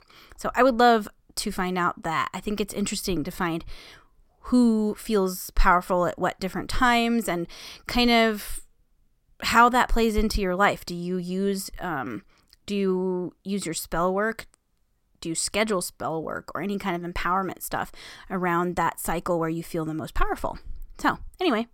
so i would love to find out that i think it's interesting to find who feels powerful at what different times and kind of how that plays into your life do you use um, do you use your spell work you schedule spell work or any kind of empowerment stuff around that cycle where you feel the most powerful so anyway